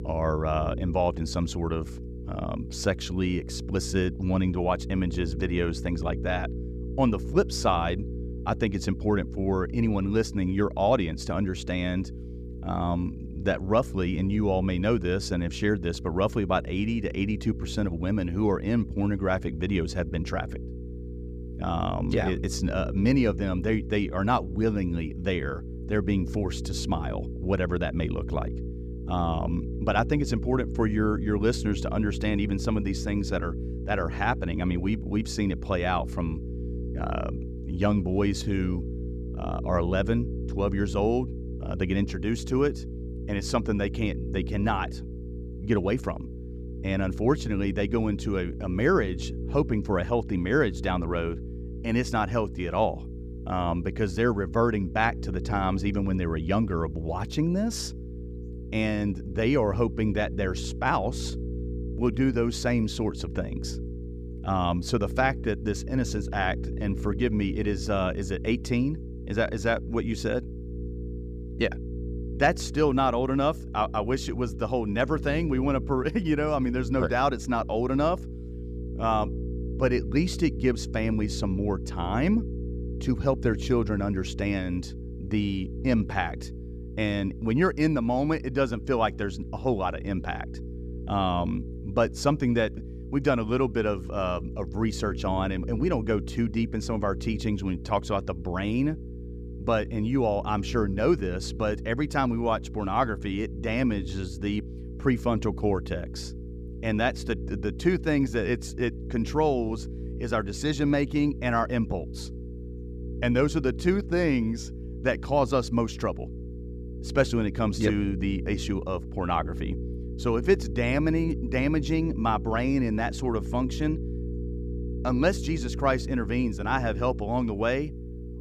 are uh, involved in some sort of um, sexually explicit wanting to watch images, videos, things like that. On the flip side, I think it's important for anyone listening, your audience, to understand um, that roughly, and you all may know this and have shared this, but roughly about 80 to 82% of women who are in pornographic videos have been trafficked. Um, yeah, it, it's uh, many of them. They, they are not willingly there. They're being forced to smile, whatever that may look like. Um, But I think it's important for your your listeners to understand even some of these things that are that are happening. I mean, we've, we've seen it play out from uh, young boys who uh, are 11, 12 years old. Uh, they get introduced to it and it's something they can't they cannot get away from. And unfortunately, they go into a, a marriage hoping for a healthy marriage down the road, and it's not healthy at all um, because they're reverting back to the times, even when they were younger, of watching this, and they are hoping that their spouse will do those same sorts of things. Um, so the fact that this innocence act—and forgive me—it is—is uh, it 18? Is that—is that what you said? Yeah. That's still not old enough. I, I wish it was the whole never thing. We want to, parade, you know, I mean, there's no right. doubt it's not old enough. Uh, but at least it gives families some more time to help their children understand the impact. And when you're in the moment, it doesn't feel like there's a whole lot of impact. Um, but something that we've done a little bit of, uh, of research on, and, and we don't go too deep in some of our teachings when it talks about the brain but and you all i'm sure know this but every time we watch pornography it damages the prefrontal cortex and that's the, the, the two things that it's, it controls is our decision making and our impulse and those are the two things that cause us most trouble especially when it comes yep. to the issue of pornography so if it's damning, damaging my brain in that sort of function unless jesus christ intervenes and i have help along the way